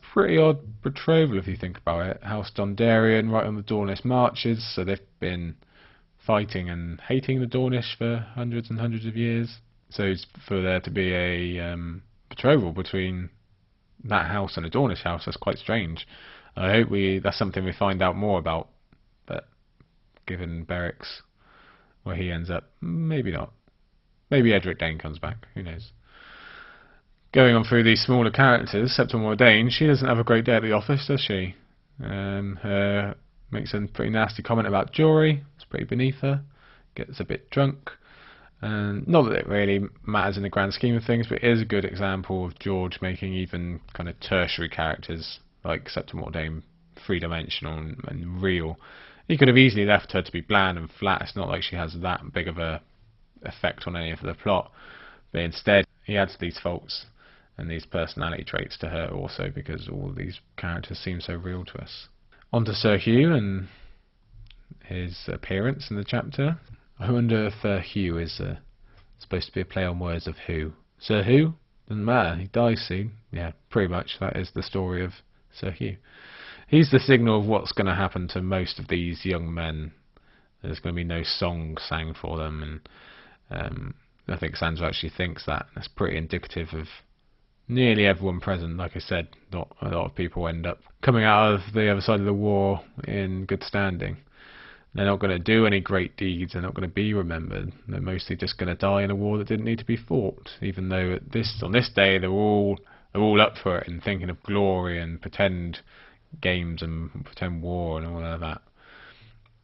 pretty odd betrothal if you think about it, House Dondarrion right on the Dornish marches, so they've been fighting and hating the Dornish for hundreds and hundreds of years. So for there to be a um, betrothal between that house and a Dornish house, that's quite strange. I hope we that's something we find out more about. But given Beric's where he ends up, maybe not. Maybe Edric Dane comes back. Who knows? Going on through these smaller characters, Septimor Dane. she doesn't have a great day at the office, does she? Um her makes a pretty nasty comment about jewelry, it's pretty beneath her, gets a bit drunk. Um, not that it really matters in the grand scheme of things, but it is a good example of George making even kind of tertiary characters like Septimord Dame three dimensional and, and real. He could have easily left her to be bland and flat. It's not like she has that big of a effect on any of the plot. But instead, he adds these faults and these personality traits to her also because all of these characters seem so real to us. On to Sir Hugh and his appearance in the chapter. I wonder if uh, Hugh is uh, supposed to be a play on words of who Sir Who? doesn't matter. He dies soon. Yeah, pretty much that is the story of Sir Hugh. He's the signal of what's going to happen to most of these young men. There's going to be no song sang for them, and um, I think Sandra actually thinks that that's pretty indicative of nearly everyone present. Like I said, not a lot of people end up coming out of the other side of the war in good standing. They're not gonna do any great deeds, they're not gonna be remembered. They're mostly just gonna die in a war that didn't need to be fought, even though at this on this day they're all they're all up for it and thinking of glory and pretend games and pretend war and all of that.